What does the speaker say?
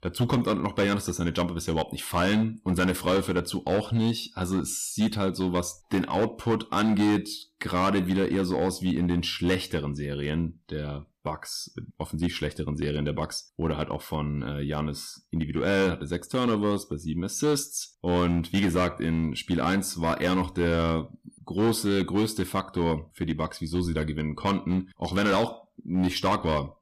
Dazu kommt auch noch bei Janis, dass seine Jumper bisher überhaupt nicht fallen und seine Freiwürfe dazu auch auch nicht. Also es sieht halt so, was den Output angeht, gerade wieder eher so aus wie in den schlechteren Serien der Bugs, in offensiv schlechteren Serien der Bugs. Oder halt auch von Janis äh, individuell. Hatte sechs Turnovers bei sieben Assists. Und wie gesagt, in Spiel 1 war er noch der große, größte Faktor für die Bugs, wieso sie da gewinnen konnten. Auch wenn er da auch nicht stark war